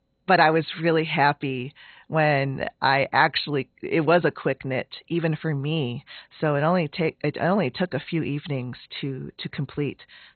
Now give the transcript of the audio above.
but I was really happy when I actually it was a quick knit, even for me. So it only take it only took a few evenings to to complete